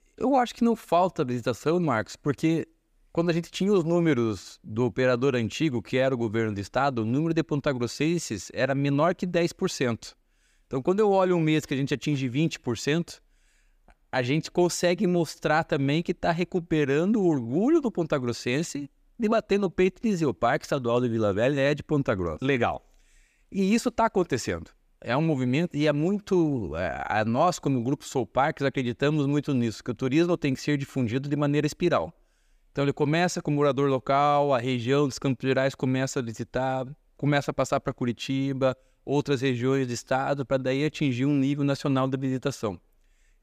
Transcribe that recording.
Eu acho que não falta visitação, Marcos, porque quando a gente tinha os números do operador antigo, que era o governo do estado, o número de pontagrossenses era menor que 10%. Então, quando eu olho um mês que a gente atinge 20%, a gente consegue mostrar também que está recuperando o orgulho do pontagrossense. De batendo o peito e o Parque Estadual de Vila Velha é de Ponta Grossa. Legal. E isso está acontecendo. É um movimento e é muito. É, a nós, como grupo Sou Parques, acreditamos muito nisso, que o turismo tem que ser difundido de maneira espiral. Então, ele começa com o morador local, a região dos Campos Gerais começa a visitar, começa a passar para Curitiba, outras regiões do estado, para daí atingir um nível nacional de visitação.